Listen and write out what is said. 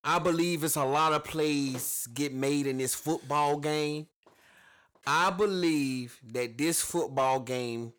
i believe it's a lot of plays get made in this football game i believe that this football game